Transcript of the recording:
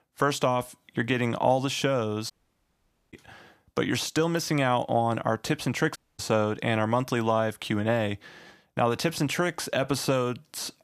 first off you're getting all the shows great but you're still missing out on our tips and tricks episode and our monthly live Q&A now the tips and tricks episodes